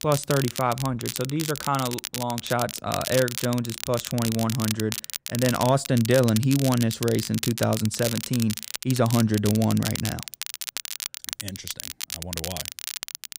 plus 3500 so these are kind of long shots uh, eric jones is plus 2100 and then austin dillon he won this race in 2017 He's a hundred to one right now. Interesting. I wonder why.